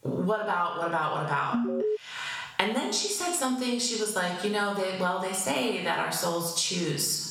what about what about what about and then she said something she was like you know they well they say that our souls choose